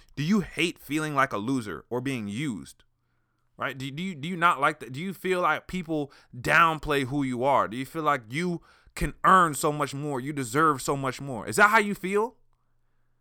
Do you hate feeling like a loser or being used, right? Do, do you do you not like that? Do you feel like people downplay who you are? Do you feel like you can earn so much more? You deserve so much more. Is that how you feel?